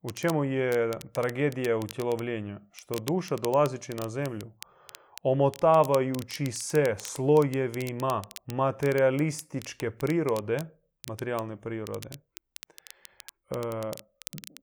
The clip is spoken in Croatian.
u čemu je tragedija u tjelovljenju? Što duša dolazići na zemlju, omotavajući se slojevima materialističke prirode, materialne prirode, e,